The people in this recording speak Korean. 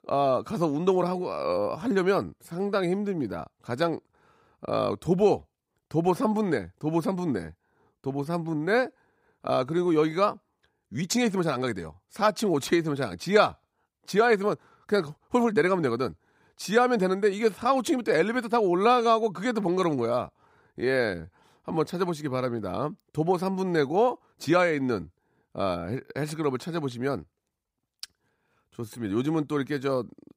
어, 가서 운동을 하고 어, 하려면 상당히 힘듭니다. 가장 어, 도보, 도보 3분 내, 도보 3분 내. 도보 3분 내, 아, 그리고 여기가 위층에 있으면 잘안 가게 돼요. 4층, 5층에 있으면 잘안가요 지하. 지하에 있으면 그냥 훌훌 내려가면 되거든. 지하 면 되는데 이게 4, 5층이면 엘리베이터 타고 올라가고 그게 더 번거로운 거야. 예. 한번 찾아보시기 바랍니다. 도보 3분 내고 지하에 있는 어, 헬스클럽을 찾아보시면 좋습니다. 요즘은 또 이렇게